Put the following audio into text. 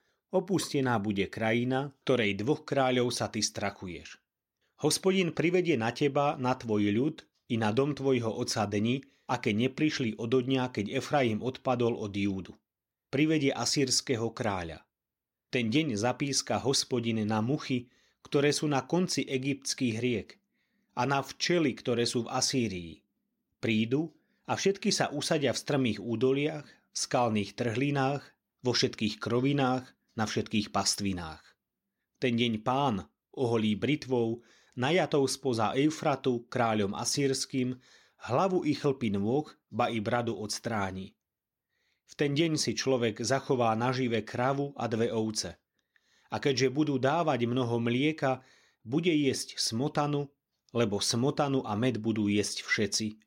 opustená bude krajina, ktorej dvoch kráľov sa ty strachuješ. Hospodin privedie na teba, na tvoj ľud i na dom tvojho odsadení, aké neprišli od dňa, keď Efraim odpadol od Júdu. Privedie asýrského kráľa. Ten deň zapíska hospodine na muchy, ktoré sú na konci egyptských riek, a na včely, ktoré sú v Asýrii. Prídu, a všetky sa usadia v strmých údoliach, v skalných trhlinách, vo všetkých krovinách, na všetkých pastvinách. ten deň pán oholí Britvou, najatou spoza Eufratu kráľom Asýrským, hlavu i chlpy nôh, ba i bradu odstráni. V ten deň si človek zachová na žive kravu a dve ovce. A keďže budú dávať mnoho mlieka, bude jesť smotanu lebo smotanu a med budú jesť všetci,